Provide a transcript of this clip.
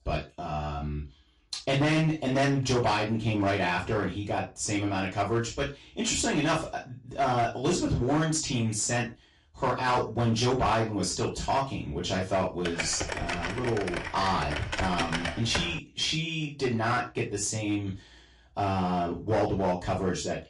but um, and then and then Joe Biden came right after and he got the same amount of coverage. But interesting enough, uh, Elizabeth Warren's team sent her out when Joe Biden was still talking, which I thought was a little odd. Um, and she, she did not get the same, uh, wall-to-wall coverage that